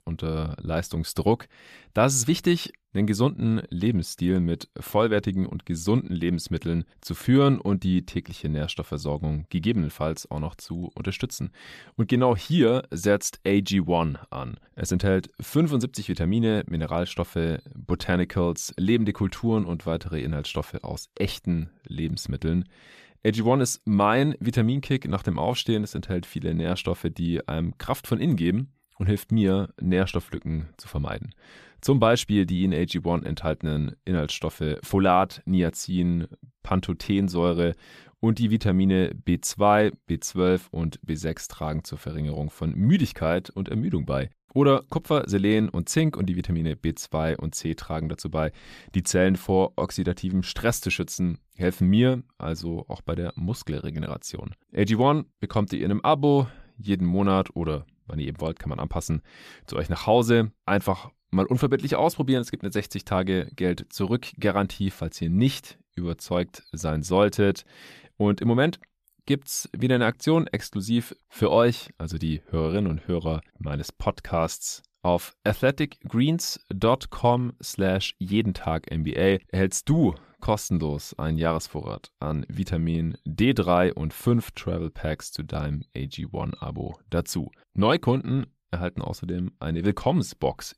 unter Leistungsdruck. Da ist es wichtig, den gesunden Lebensstil mit vollwertigen und gesunden Lebensmitteln zu führen und die tägliche Nährstoffversorgung gegebenenfalls auch noch zu unterstützen. Und genau hier setzt AG1 an. Es enthält 75 Vitamine, Mineralstoffe, Botanicals, lebende Kulturen und weitere Inhaltsstoffe aus echten Lebensmitteln. AG1 ist mein Vitaminkick nach dem Aufstehen. Es enthält viele Nährstoffe, die einem Kraft von innen geben und hilft mir, Nährstofflücken zu vermeiden. Zum Beispiel die in AG1 enthaltenen Inhaltsstoffe Folat, Niacin, Pantothensäure und die Vitamine B2, B12 und B6 tragen zur Verringerung von Müdigkeit und Ermüdung bei. Oder Kupfer, Selen und Zink und die Vitamine B2 und C tragen dazu bei, die Zellen vor oxidativem Stress zu schützen. Helfen mir also auch bei der Muskelregeneration. AG1 bekommt ihr in einem Abo jeden Monat oder, wann ihr eben wollt, kann man anpassen, zu euch nach Hause. Einfach mal unverbindlich ausprobieren. Es gibt eine 60-Tage-Geld-Zurück-Garantie, falls ihr nicht überzeugt sein solltet. Und im Moment. Gibt es wieder eine Aktion exklusiv für euch, also die Hörerinnen und Hörer meines Podcasts? Auf athleticgreens.com/slash jeden Tag MBA erhältst du kostenlos einen Jahresvorrat an Vitamin D3 und fünf Travel Packs zu deinem AG1-Abo dazu. Neukunden erhalten außerdem eine Willkommensbox